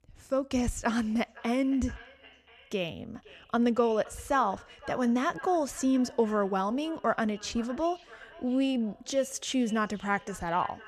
focused on the end. Game on the goal itself that when that goal seems overwhelming or unachievable, we just choose not to practice at all.